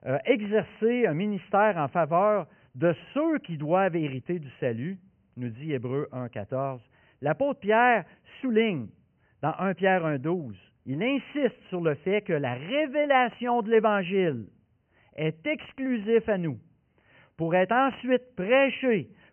exercer un ministère en faveur de ceux qui doivent hériter du salut, nous dit Hébreu 1.14, l'apôtre Pierre souligne dans 1 Pierre 1, 12, il insiste sur le fait que la révélation de l'Évangile est exclusif à nous pour être ensuite prêché,